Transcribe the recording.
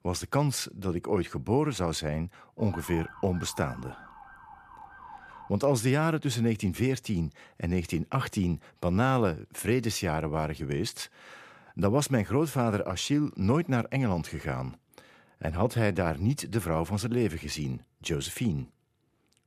was de kans dat ik ooit geboren zou zijn ongeveer onbestaande. Want als de jaren tussen 1914 en 1918 banale vredesjaren waren geweest, dan was mijn grootvader Achille nooit naar Engeland gegaan en had hij daar niet de vrouw van zijn leven gezien, Josephine.